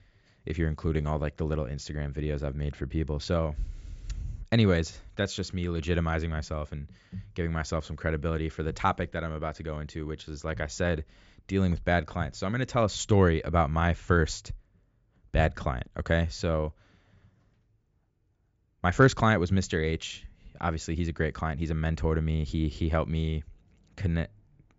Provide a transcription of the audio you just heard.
if you're including all like the little Instagram videos I've made for people. So anyways, that's just me legitimizing myself and giving myself some credibility for the topic that I'm about to go into, which is like I said, dealing with bad clients. So I'm going to tell a story about my first bad client, okay? So my first client was Mr. H. Obviously, he's a great client. He's a mentor to me. He he helped me connect